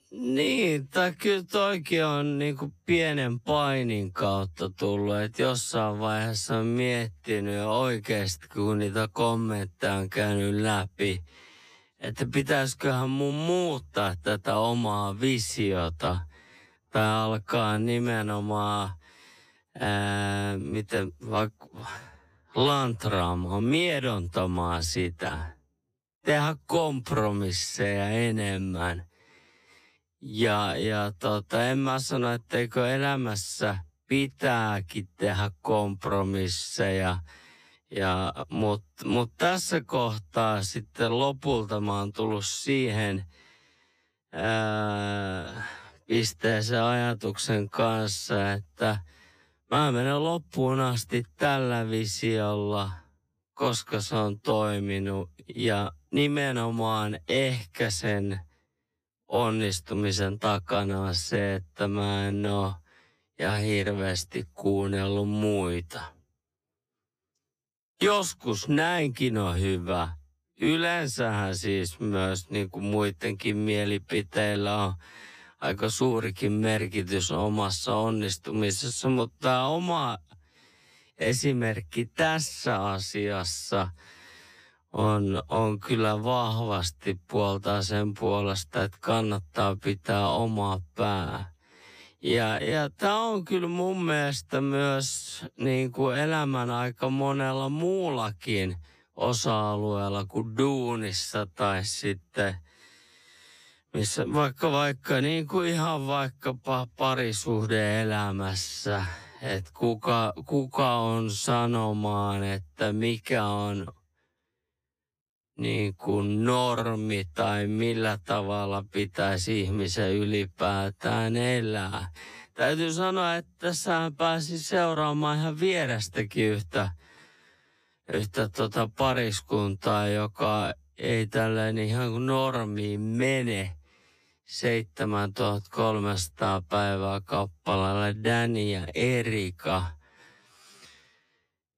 Niin, tämä kyllä toikin on niinku pienen painin kautta tullut, että jossain vaiheessa on miettinyt oikeasti, kun niitä kommentteja on käynyt läpi, että pitäisiköhän mun muuttaa tätä omaa visiota, tai alkaa nimenomaan, ää, miten vaikka lantraamaan, miedontamaan sitä, tehdä kompromisseja enemmän. Ja, ja tota, en mä sano, etteikö elämässä pitääkin tehdä kompromisseja, mutta mut tässä kohtaa sitten lopulta mä oon tullut siihen pisteeseen ajatuksen kanssa, että mä menen loppuun asti tällä visiolla, koska se on toiminut. Ja nimenomaan ehkä sen onnistumisen takana on se, että mä en ole ja hirveästi kuunnellut muita. Joskus näinkin on hyvä. Yleensähän siis myös niin kuin muidenkin mielipiteillä on aika suurikin merkitys omassa onnistumisessa, mutta tämä oma esimerkki tässä asiassa on, on, kyllä vahvasti puoltaa sen puolesta, että kannattaa pitää oma pää. Ja, ja tämä on kyllä mun mielestä myös niin kuin elämän aika monella muullakin osa-alueella kuin duunissa tai sitten missä vaikka, vaikka niin kuin ihan vaikkapa parisuhde elämässä, että kuka, kuka, on sanomaan, että mikä on niin kuin normi tai millä tavalla pitäisi ihmisen ylipäätään elää. Täytyy sanoa, että tässä pääsi seuraamaan ihan vierestäkin yhtä, yhtä tuota pariskuntaa, joka ei tällainen ihan normiin mene. 7300 päivää kappaleella Dani ja Erika.